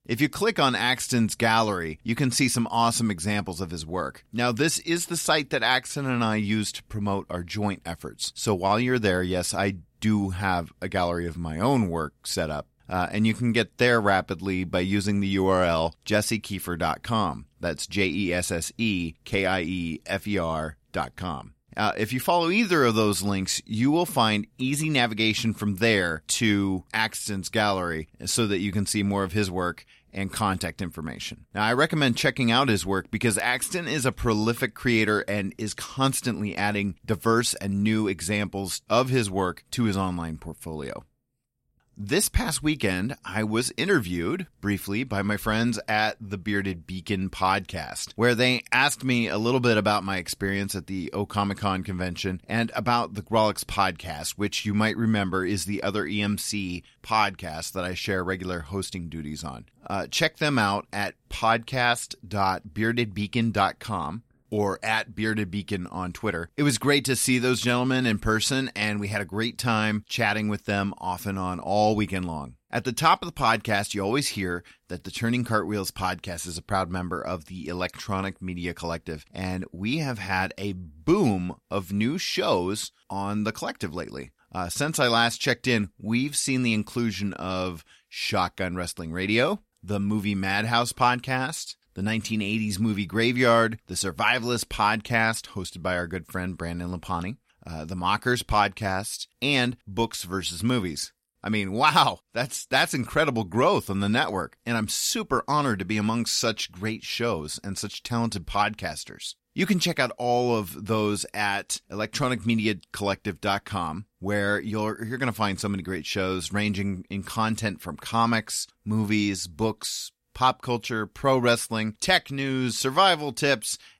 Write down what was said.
If you click on Axton's gallery, you can see some awesome examples of his work. Now, this is the site that Axton and I use to promote our joint efforts. So while you're there, yes, I do have a gallery of my own work set up, uh, and you can get there rapidly by using the URL JesseKiefer.com. That's J-E-S-S-E K-I-E-F-E-R.com. Uh, if you follow either of those links, you will find easy navigation from there to Axton's gallery so that you can see more of his work and contact information. Now, I recommend checking out his work because Axton is a prolific creator and is constantly adding diverse and new examples of his work to his online portfolio this past weekend i was interviewed briefly by my friends at the bearded beacon podcast where they asked me a little bit about my experience at the ocomicon convention and about the grolix podcast which you might remember is the other emc podcast that i share regular hosting duties on uh, check them out at podcast.beardedbeacon.com or at Bearded Beacon on Twitter. It was great to see those gentlemen in person, and we had a great time chatting with them off and on all weekend long. At the top of the podcast, you always hear that the Turning Cartwheels podcast is a proud member of the Electronic Media Collective, and we have had a boom of new shows on the collective lately. Uh, since I last checked in, we've seen the inclusion of Shotgun Wrestling Radio, the Movie Madhouse Podcast. The 1980s movie graveyard, the survivalist podcast hosted by our good friend Brandon Lapani, uh, the mockers podcast and books versus movies. I mean, wow, that's, that's incredible growth on the network. And I'm super honored to be among such great shows and such talented podcasters. You can check out all of those at electronicmediacollective.com where you're, you're going to find so many great shows ranging in content from comics, movies, books, pop culture pro wrestling tech news survival tips